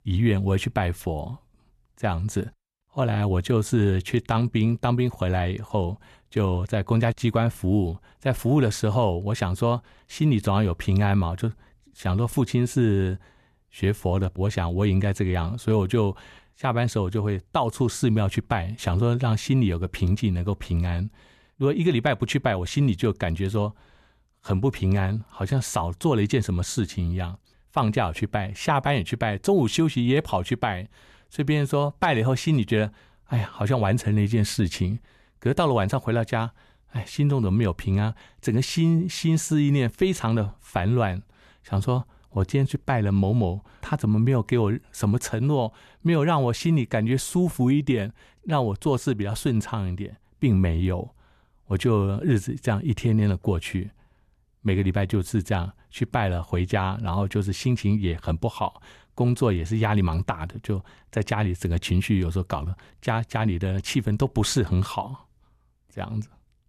遗愿，我也去拜佛这样子。后来我就是去当兵，当兵回来以后就在公家机关服务，在服务的时候，我想说心里总要有平安嘛，就想说父亲是学佛的，我想我也应该这个样，所以我就。下班的时候我就会到处寺庙去拜，想说让心里有个平静能够平安。如果一个礼拜不去拜，我心里就感觉说很不平安，好像少做了一件什么事情一样。放假我去拜，下班也去拜，中午休息也跑去拜。所以别人说拜了以后心里觉得，哎呀，好像完成了一件事情。可是到了晚上回到家，哎，心中怎么没有平安？整个心心思意念非常的烦乱，想说。我今天去拜了某某，他怎么没有给我什么承诺，没有让我心里感觉舒服一点，让我做事比较顺畅一点，并没有。我就日子这样一天天的过去，每个礼拜就是这样去拜了回家，然后就是心情也很不好，工作也是压力蛮大的，就在家里整个情绪有时候搞得家家里的气氛都不是很好，这样子。